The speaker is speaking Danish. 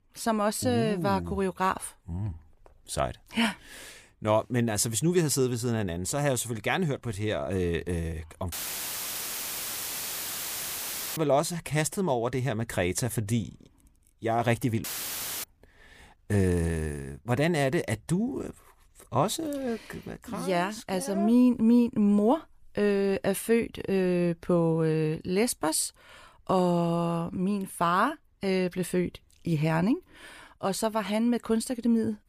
som også uh. øh, var koreograf. Mm. Sejt. Ja. Nå, men altså, hvis nu vi har havde siddet ved siden af hinanden, så havde jeg jo selvfølgelig gerne hørt på det her øh, øh, om jeg vil også have kastet mig over det her med Kreta, fordi jeg er rigtig vild Øh, hvordan er det, at du også. Gransk? Ja, altså min, min mor øh, er født øh, på øh, Lesbos, og min far øh, blev født i Herning. Og så var han med kunstakademiet